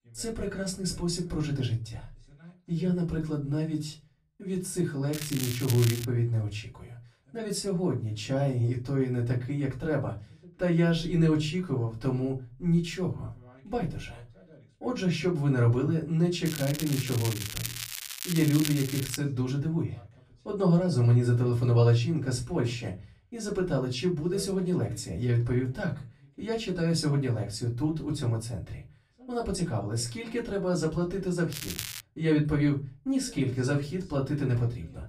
це прекрасний спосіб прожити життя. я, наприклад, навіть від цих лекцій нічого у відповідь не очікую. Навіть сьогодні чай і той не такий, як треба. Та я ж і не очікував тому нічого. Байдуже. Отже, що б ви не робили, не чекайте нічого. У відповідь є люди, яких це дуже дивує. Одного разу мені зателефонувала жінка з Польщі і запитала, чи буде сьогодні лекція. Я відповів так. Я читаю сьогодні лекцію тут, у цьому центрі. Вона поцікавила, скільки треба заплатити за вхід. Я відповів: ніскільки за вхід платити не потрібно.